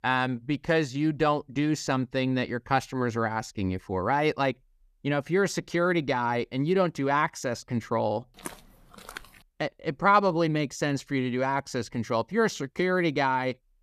Um, because you don't do something that your customers are asking you for right like you know if you're a security guy and you don't do access control it, it probably makes sense for you to do access control if you're a security guy